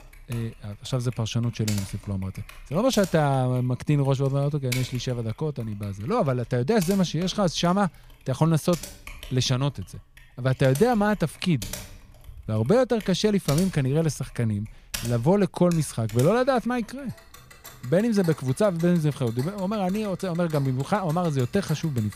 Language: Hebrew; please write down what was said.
עכשיו, זה פרשנות שלי, אני בסוף לא אמר את זה. זה לא מה שאתה מקנין ובאת, אומר שאתה מקטין ראש ואומר אותו, כי אני יש לי שבע דקות, אני בא... זה לא, אבל אתה יודע, זה מה שיש לך, אז שמה אתה יכול לנסות לשנות את זה. אבל אתה יודע מה התפקיד. והרבה יותר קשה לפעמים, כנראה, לשחקנים, לבוא לכל משחק ולא לדעת מה יקרה. בין אם זה בקבוצה ובין אם זה בנבחרת. הוא אומר, אני רוצה, הוא אומר, גם במיוחד, הוא אמר, זה יותר חשוב